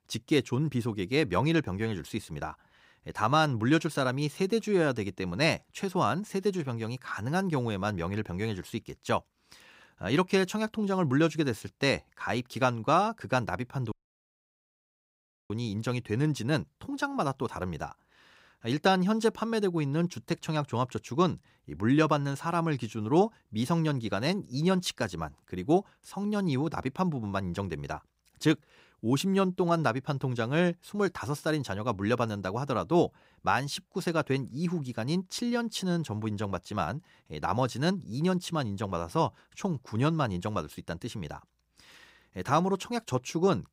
직계 존 비속에게 명의를 변경해 줄수 있습니다. 다만 물려줄 사람이 세대주여야 되기 때문에 최소한 세대주 변경이 가능한 경우에만 명의를 변경해 줄수 있겠죠. 이렇게 청약 통장을 물려주게 됐을 때 가입 기간과 그간 납입한 돈이 인정이 되는지는 통장마다 또 다릅니다. 일단 현재 판매되고 있는 주택 청약 종합 저축은 물려받는 사람을 기준으로 미성년 기간엔 2년치까지만 그리고 성년 이후 납입한 부분만 인정됩니다. 즉 50년 동안 납입한 통장을 25살인 자녀가 물려받는다고 하더라도 만 19세가 된 이후 기간인 7년치는 전부 인정받지만 나머지는 2년치만 인정받아서 총 9년만 인정받을 수 있다는 뜻입니다. 다음으로 청약저축은